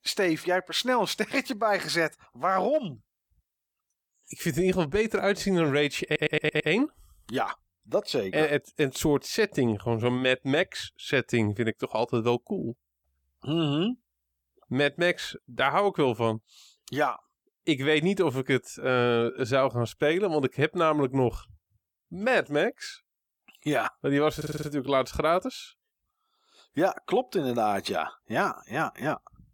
Steve, jij hebt er snel een sterretje bij gezet. Waarom? Ik vind het in ieder geval beter uitzien dan Rage 1. Ja, dat zeker. En het, en het soort setting, gewoon zo'n Mad Max setting, vind ik toch altijd wel cool. Mm-hmm. Mad Max, daar hou ik wel van. Ja. Ik weet niet of ik het uh, zou gaan spelen, want ik heb namelijk nog. Mad Max. Ja. Maar die was natuurlijk laatst gratis. Ja, klopt inderdaad. Ja. ja, ja, ja.